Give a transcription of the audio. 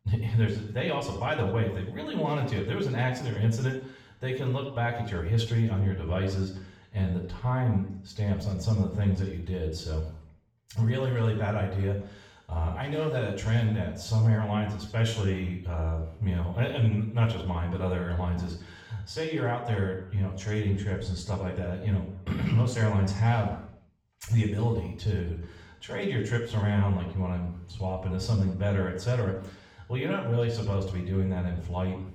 there's a, they also, by the way, if they really wanted to, if there was an accident or incident, they can look back at your history on your devices and the time stamps on some of the things that you did. So Really, really bad idea. Uh, I know that a trend at some airlines, especially, uh, you know, and not just mine, but other airlines, is say you're out there, you know, trading trips and stuff like that. You know, most airlines have the ability to trade your trips around, like you want to swap into something better, et cetera well you're not really supposed to be doing that in flight